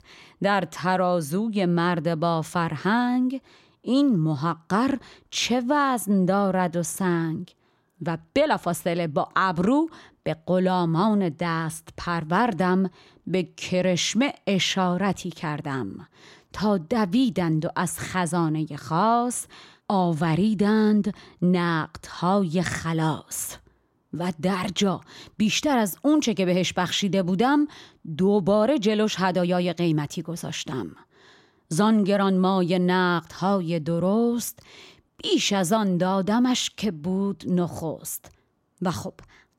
در ترازوی مرد با فرهنگ این محقر چه وزن دارد و سنگ و بلافاصله با ابرو به غلامان دست پروردم به کرشمه اشارتی کردم تا دویدند و از خزانه خاص آوریدند نقدهای خلاص و در جا بیشتر از اون چه که بهش بخشیده بودم دوباره جلوش هدایای قیمتی گذاشتم زانگران مای نقد های درست بیش از آن دادمش که بود نخست و خب